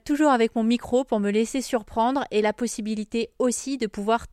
toujours avec mon micro pour me laisser surprendre et la possibilité aussi de pouvoir